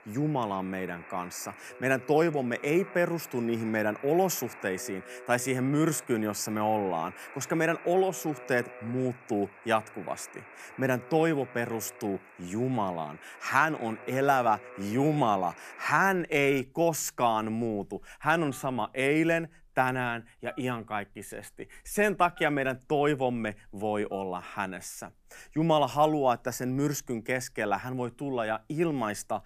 Jumala on meidän kanssa. Meidän toivomme ei perustu niihin meidän olosuhteisiin tai siihen myrskyyn, jossa me ollaan, koska meidän olosuhteet muuttuu jatkuvasti. Meidän toivo perustuu Jumalaan. Hän on elävä Jumala. Hän ei koskaan muutu. Hän on sama eilen. Tänään ja iankaikkisesti. Sen takia meidän toivomme voi olla hänessä. Jumala haluaa, että sen myrskyn keskellä hän voi tulla ja ilmaista